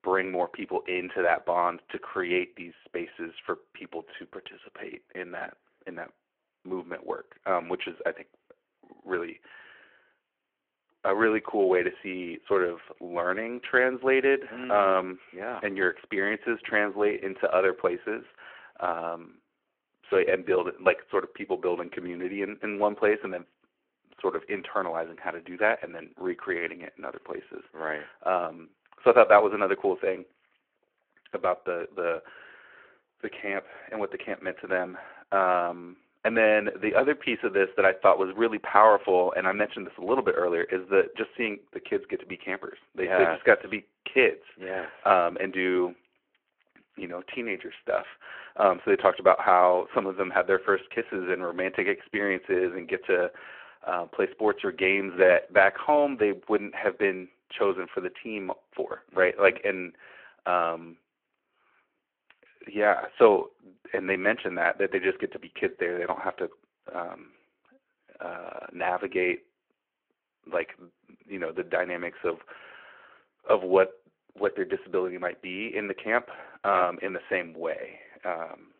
bring more people into that bond to create these spaces for people to participate in that in that movement work. Um, which is, I think, really a really cool way to see sort of learning translated, mm, um, yeah, and your experiences translate into other places. Um, so and build – like sort of people building community in, in one place and then sort of internalizing how to do that and then recreating it in other places right um, so i thought that was another cool thing about the the the camp and what the camp meant to them um, and then the other piece of this that i thought was really powerful and i mentioned this a little bit earlier is the just seeing the kids get to be campers they, yes. they just got to be kids yes um, and do you know, teenager stuff. Um, so they talked about how some of them had their first kisses and romantic experiences, and get to uh, play sports or games mm-hmm. that back home they wouldn't have been chosen for the team for, right? Mm-hmm. Like, and um, yeah, so and they mentioned that that they just get to be kids there; they don't have to um, uh, navigate like you know the dynamics of of what what their disability might be in the camp. Um, yeah. in the same way um